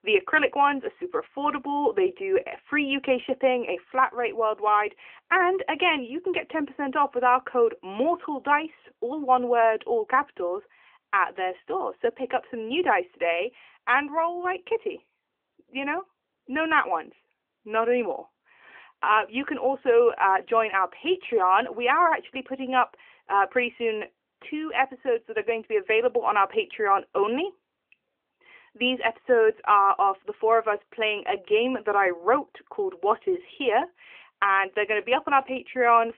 the acrylic ones are super affordable they do free uk shipping a flat rate worldwide and again you can get 10% off with our code mortal dice all one word all capitals at their store so pick up some new dice today and roll like kitty you know no nat ones not anymore uh, you can also uh, join our patreon we are actually putting up uh, pretty soon Two episodes that are going to be available on our Patreon only. These episodes are of the four of us playing a game that I wrote called What Is Here, and they're going to be up on our Patreon